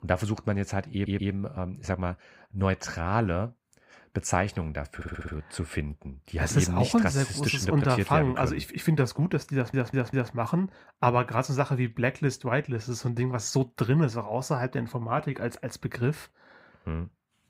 Und da versucht man jetzt halt eben, ähm, ich sag mal, neutrale Bezeichnungen dafür zu finden, die halt eben auch nicht ein rassistisch sehr interpretiert Unterfangen. Werden können. Also ich, ich finde das gut, dass die das machen, aber gerade so eine Sache wie Blacklist, Whitelist das ist so ein Ding, was so drin ist, auch außerhalb der Informatik als, als Begriff.